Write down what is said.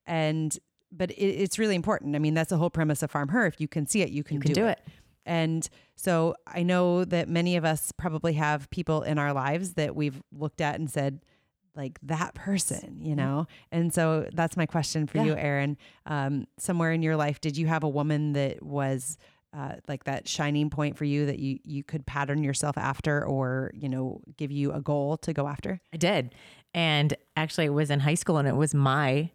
And, but it, it's really important. I mean, that's the whole premise of Farm Her. If you can see it, you can, you can do, do it. it. And so I know that many of us probably have people in our lives that we've looked at and said, like that person, you know? Yeah. And so that's my question for yeah. you, Erin. Um, somewhere in your life, did you have a woman that was uh, like that shining point for you that you, you could pattern yourself after or, you know, give you a goal to go after? I did. And actually, it was in high school and it was my